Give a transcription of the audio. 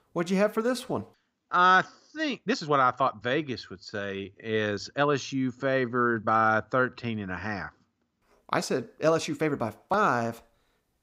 What'd you have for this one? I think this is what I thought Vegas would say is LSU favored by 13 and a half. I said LSU favored by five,